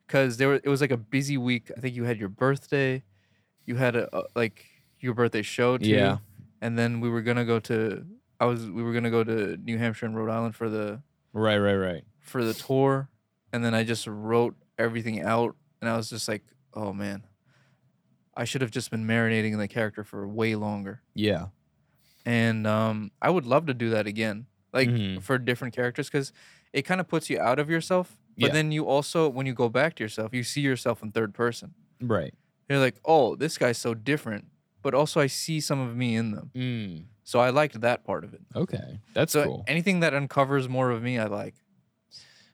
Because there were, it was like a busy week. I think you had your birthday. You had a, a like your birthday show too. Yeah. And then we were gonna go to I was we were gonna go to New Hampshire and Rhode Island for the Right, right, right. For the tour. And then I just wrote everything out and I was just like, oh man. I should have just been marinating in the character for way longer. Yeah. And um I would love to do that again. Like mm-hmm. for different characters because it kind of puts you out of yourself. But yeah. then you also when you go back to yourself, you see yourself in third person. Right. They're like, oh, this guy's so different, but also I see some of me in them. Mm. So I liked that part of it. Okay. That's so cool. Anything that uncovers more of me, I like.